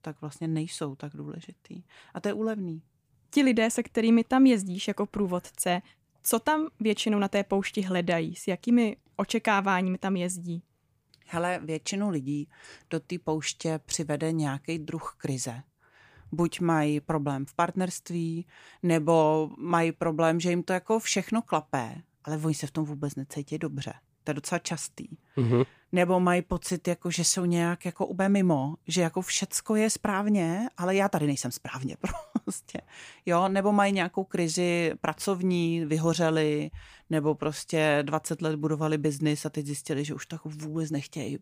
tak vlastně nejsou tak důležitý. A to je úlevný. Ti lidé, se kterými tam jezdíš jako průvodce, co tam většinou na té poušti hledají? S jakými očekáváními tam jezdí? Hele, většinu lidí do té pouště přivede nějaký druh krize. Buď mají problém v partnerství, nebo mají problém, že jim to jako všechno klapé, ale oni se v tom vůbec necítí dobře to je docela častý. Mm-hmm. Nebo mají pocit, jako, že jsou nějak jako ube mimo, že jako všecko je správně, ale já tady nejsem správně prostě. Jo? Nebo mají nějakou krizi pracovní, vyhořeli, nebo prostě 20 let budovali biznis a teď zjistili, že už tak vůbec nechtějí